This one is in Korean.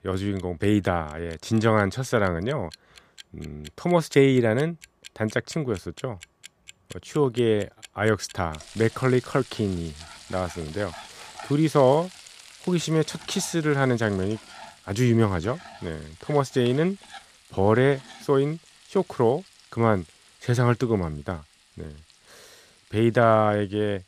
여주인공 베이다의 진정한 첫사랑은요, 토머스 음, 제이라는 단짝 친구였었죠. 추억의 아역 스타 맥컬리 컬킨이 나왔었는데요. 둘이서 호기심에 첫 키스를 하는 장면이 아주 유명하죠. 네, 토머스 제이는 벌에 쏘인 쇼크로 그만 세상을 뜨거워합니다. 네. 베이다에게